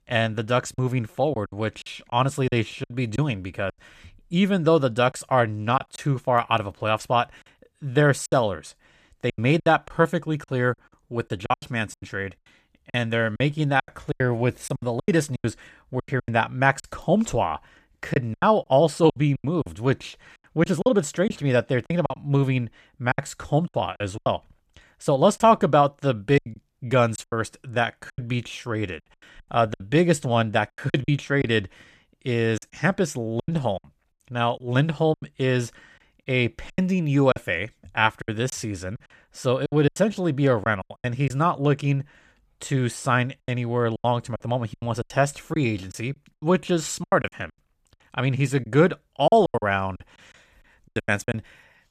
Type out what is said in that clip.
and the Ducks moving forward, which honestly they should be doing because even though the Ducks are not too far out of a playoff spot, they're sellers. They made that perfectly clear. With the Josh Manson trade, and they're making that clear with some of the latest news. We're hearing that Max Comtois could now also be moved, which, which is a little bit strange to me that they're thinking about moving Max Comtois as well. So let's talk about the big guns first that could be traded. Uh, the biggest one that could be traded is Hampus Lindholm. Now Lindholm is a pending UFA after this season so it would essentially be a rental and he's not looking to sign anywhere long term at the moment he wants a test free agency which is smart of him i mean he's a good all around defenseman